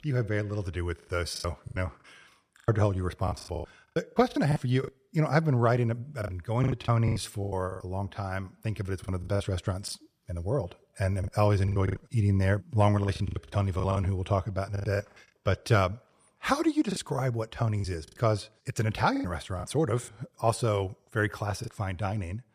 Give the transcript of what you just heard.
You have very little to do with it, though. So, you know, hard to hold you responsible. The question I have for you, you know, I've been writing, I've been going to Tony's for a long time. Think of it as one of the best restaurants in the world. And I always enjoyed eating there. Long relationship with Tony Vallone, who we'll talk about in a bit. But uh, how do you describe what Tony's is? Because it's an Italian restaurant, sort of, also very classic fine dining,